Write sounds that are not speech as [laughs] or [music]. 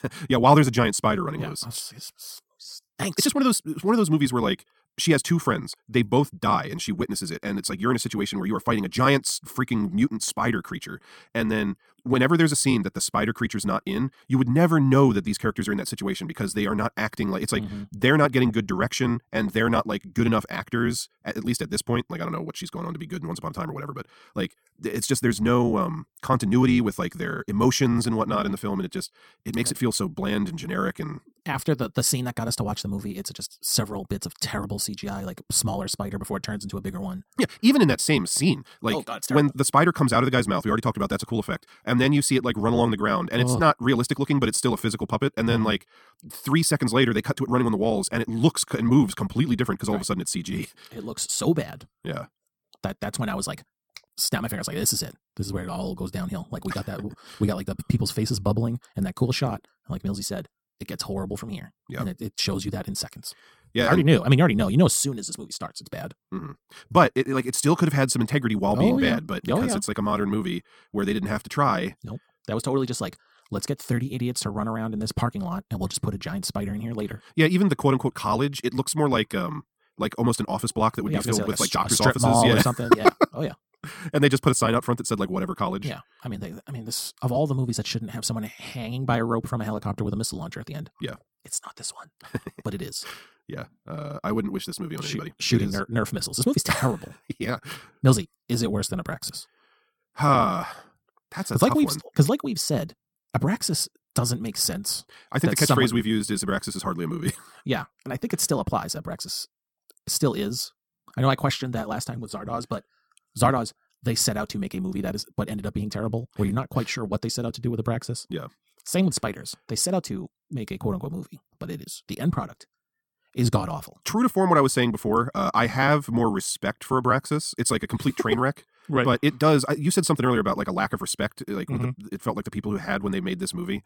yeah, while there's a giant spider running yeah. loose. Thanks. It's just one of those one of those movies where like. She has two friends. They both die, and she witnesses it. And it's like you're in a situation where you are fighting a giant freaking mutant spider creature. And then, whenever there's a scene that the spider creature's not in, you would never know that these characters are in that situation because they are not acting like it's like mm-hmm. they're not getting good direction and they're not like good enough actors. At least at this point, like I don't know what she's gone on to be good in Once Upon a Time or whatever, but like it's just there's no um, continuity with like their emotions and whatnot right. in the film, and it just it makes right. it feel so bland and generic. And after the the scene that got us to watch the movie, it's just several bits of terrible CGI, like smaller spider before it turns into a bigger one yeah even in that same scene like oh God, it's when the spider comes out of the guy's mouth we already talked about that, that's a cool effect and then you see it like run along the ground and oh. it's not realistic looking but it's still a physical puppet and then mm-hmm. like three seconds later they cut to it running on the walls and it looks and moves completely different because all right. of a sudden it's cg it looks so bad yeah that that's when i was like snap my fingers like this is it this is where it all goes downhill. Like we got that [laughs] we got like the people's faces bubbling and that cool shot. Like Milzy said, it gets horrible from here. Yeah. And it, it shows you that in seconds. Yeah. I already knew. I mean, you already know. You know as soon as this movie starts it's bad. Mm-hmm. But it, it like it still could have had some integrity while oh, being yeah. bad, but because oh, yeah. it's like a modern movie where they didn't have to try. Nope. That was totally just like Let's get thirty idiots to run around in this parking lot, and we'll just put a giant spider in here later. Yeah, even the quote-unquote college—it looks more like, um, like almost an office block that would oh, yeah, be filled say, like, with a, like doctors' a strip offices, mall yeah, or something, yeah. [laughs] oh yeah, and they just put a sign out front that said like whatever college. Yeah, I mean they, I mean this of all the movies that shouldn't have someone hanging by a rope from a helicopter with a missile launcher at the end. Yeah. It's not this one, but it is. [laughs] yeah, Uh I wouldn't wish this movie on Shoot, anybody. Shooting Nerf missiles. This movie's terrible. [laughs] yeah, Milzy, is it worse than Abraxas? Uh, that's a because like we've because like we've said, Abraxas doesn't make sense. I think the catchphrase someone... we've used is Abraxas is hardly a movie. Yeah, and I think it still applies. Abraxas. Still is. I know I questioned that last time with Zardoz, but Zardoz, they set out to make a movie that is, but ended up being terrible, where you're not quite sure what they set out to do with Abraxas. Yeah. Same with Spiders. They set out to make a quote unquote movie, but it is the end product is god awful. True to form, what I was saying before, uh, I have more respect for Abraxas. It's like a complete train wreck. [laughs] Right. But it does. I, you said something earlier about like a lack of respect. Like mm-hmm. with the, it felt like the people who had when they made this